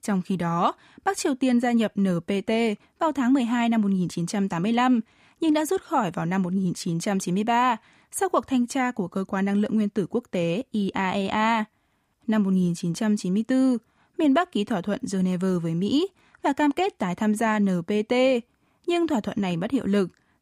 Trong khi đó, Bắc Triều Tiên gia nhập NPT vào tháng 12 năm 1985 nhưng đã rút khỏi vào năm 1993 sau cuộc thanh tra của cơ quan năng lượng nguyên tử quốc tế IAEA năm 1994, miền Bắc ký thỏa thuận Geneva với Mỹ và cam kết tái tham gia NPT. Nhưng thỏa thuận này bất hiệu lực